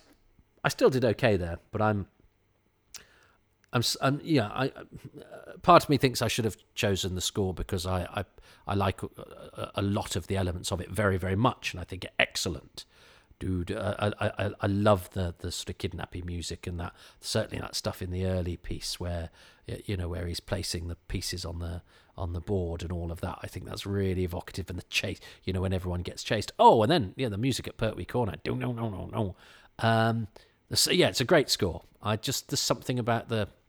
I still did okay there but i'm i'm, I'm yeah i uh, part of me thinks i should have chosen the score because i, I, I like a, a lot of the elements of it very very much and i think it's excellent dude I, I i love the the sort of kidnappy music and that certainly that stuff in the early piece where you know where he's placing the pieces on the on the board and all of that i think that's really evocative and the chase you know when everyone gets chased oh and then yeah the music at pertwee corner Do, no no no no um so yeah it's a great score i just there's something about the